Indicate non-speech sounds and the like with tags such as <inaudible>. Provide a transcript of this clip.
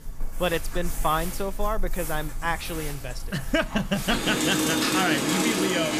but it's been fine so far because I'm actually invested. <laughs> All right, well, you be Leo.